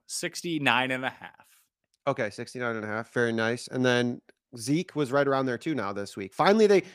69 and a half okay 69 and a half very nice and then zeke was right around there too now this week finally they,